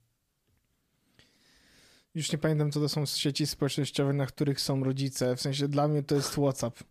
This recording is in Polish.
Już nie pamiętam, co to są sieci społecznościowe, na których są rodzice. W sensie dla mnie to jest WhatsApp.